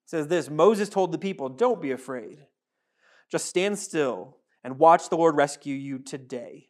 Says this, Moses told the people, "Don't be afraid. Just stand still and watch the Lord rescue you today.